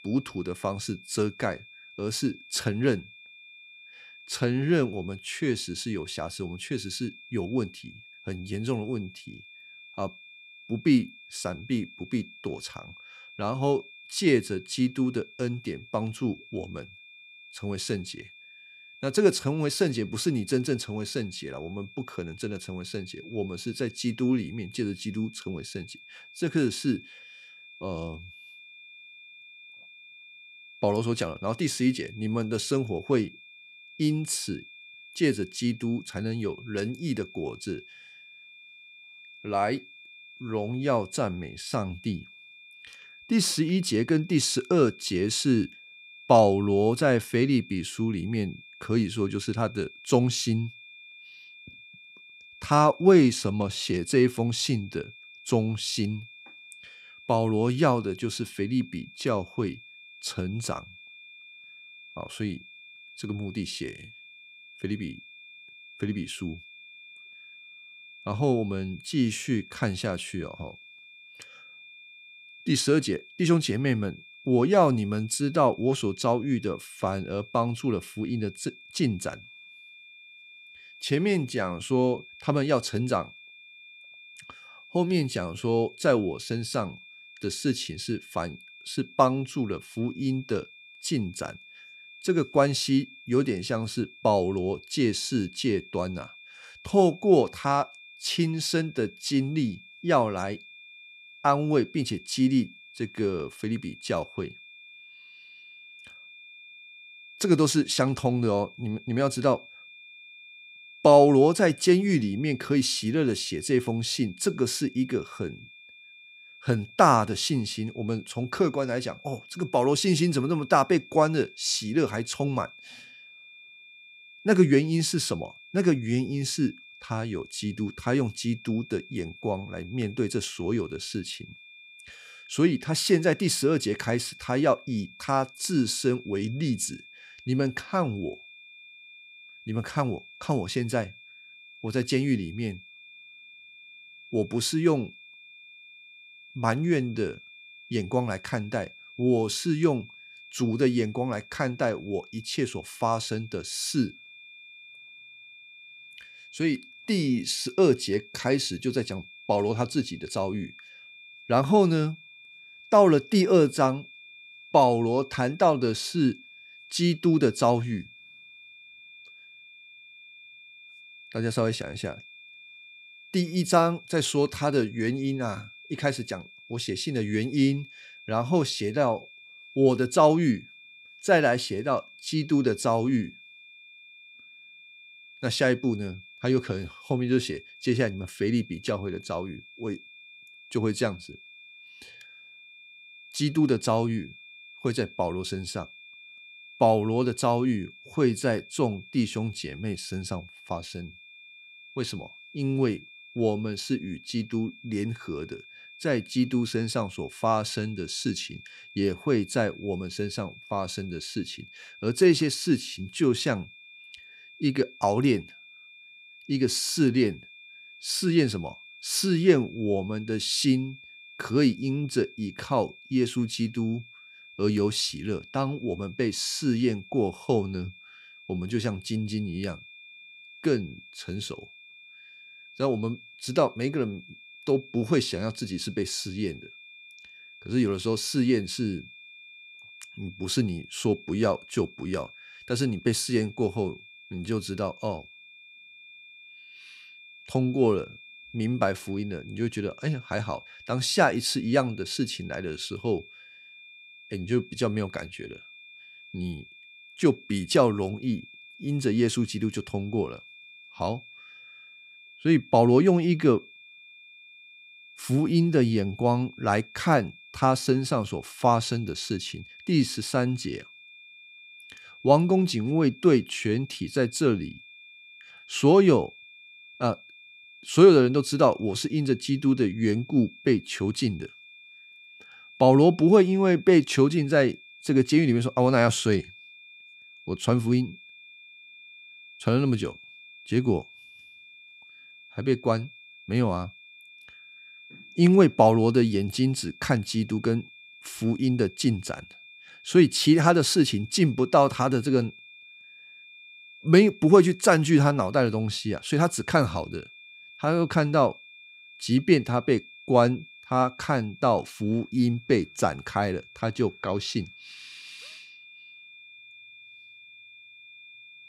补土的方式遮盖，而是承认，承认我们确实是有瑕疵，我们确实是有问题，很严重的问题啊！不必闪避，不必躲藏，然后借着基督的恩典帮助我们成为圣洁。那这个成为圣洁不是你真正成为圣洁了，我们不可能真的成为圣洁，我们是在基督里面借着基督成为圣洁，这个是呃保罗所讲的。然后第十一节，你们的生活会因此借着基督才能有仁义的果子，来荣耀赞美上帝。第十一节跟第十二节是保罗在腓立比书里面。可以说，就是他的中心。他为什么写这一封信的中心？保罗要的就是菲利比教会成长。啊，所以这个目的写菲利比菲利比书。然后我们继续看下去哦，第十二节，弟兄姐妹们。我要你们知道，我所遭遇的反而帮助了福音的进进展。前面讲说他们要成长，后面讲说在我身上的事情是反是帮助了福音的进展。这个关系有点像是保罗借事借端啊，透过他亲身的经历，要来安慰并且激励。这个菲利比教会，这个都是相通的哦。你们你们要知道，保罗在监狱里面可以喜乐的写这封信，这个是一个很很大的信心。我们从客观来讲，哦，这个保罗信心怎么那么大？被关了，喜乐还充满？那个原因是什么？那个原因是他有基督，他用基督的眼光来面对这所有的事情。所以他现在第十二节开始，他要以他自身为例子。你们看我，你们看我，看我现在，我在监狱里面。我不是用埋怨的眼光来看待，我是用主的眼光来看待我一切所发生的事。所以第十二节开始就在讲保罗他自己的遭遇，然后呢？到了第二章，保罗谈到的是基督的遭遇。大家稍微想一下，第一章在说他的原因啊，一开始讲我写信的原因，然后写到我的遭遇，再来写到基督的遭遇。那下一步呢？他有可能后面就写接下来你们腓利比教会的遭遇，会就会这样子。基督的遭遇会在保罗身上，保罗的遭遇会在众弟兄姐妹身上发生。为什么？因为我们是与基督联合的，在基督身上所发生的事情，也会在我们身上发生的事情。而这些事情就像一个熬炼、一个试炼，试验什么？试验我们的心。可以因着依靠耶稣基督而有喜乐。当我们被试验过后呢，我们就像金金一样更成熟。让我们知道，每个人都不会想要自己是被试验的。可是有的时候试验是，你不是你说不要就不要。但是你被试验过后，你就知道哦，通过了。明白福音的，你就觉得哎呀还好。当下一次一样的事情来的时候，哎，你就比较没有感觉了，你就比较容易因着耶稣基督就通过了。好，所以保罗用一个福音的眼光来看他身上所发生的事情。第十三节，王宫警卫队全体在这里，所有啊。呃所有的人都知道我是因着基督的缘故被囚禁的。保罗不会因为被囚禁在这个监狱里面说：“啊，我哪要睡？我传福音传了那么久，结果还被关？”没有啊，因为保罗的眼睛只看基督跟福音的进展，所以其他的事情进不到他的这个，没不会去占据他脑袋的东西啊，所以他只看好的。他又看到，即便他被关，他看到福音被展开了，他就高兴